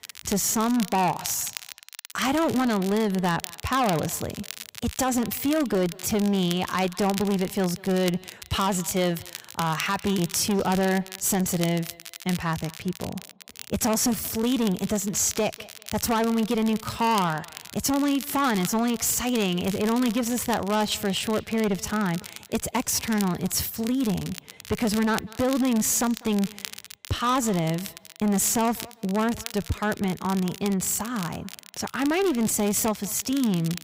to some boss. I don't want to live that powerlessly. It doesn't feel good to me. I don't believe it feels good, positive, uh, happy to other sensitive, empathic people. It's also fleeting, it doesn't stick. That's why when we get a new car, it's only fun. It's only exciting. It, it only gives us that rush for a short period of time. It's external. It's fleeting because we're not building something positive in the self worth department on the inside. So I might even say self esteem